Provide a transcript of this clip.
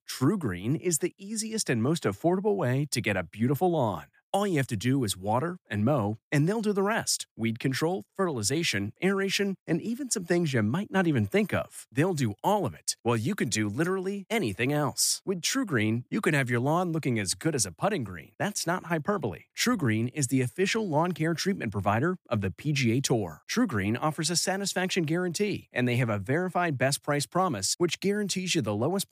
True Green is the easiest and most affordable way to get a beautiful lawn all you have to do is water and mow and they'll do the rest weed control fertilization aeration and even some things you might not even think of they'll do all of it while well, you can do literally anything else with truegreen you can have your lawn looking as good as a putting green that's not hyperbole True Green is the official lawn care treatment provider of the pga tour True Green offers a satisfaction guarantee and they have a verified best price promise which guarantees you the lowest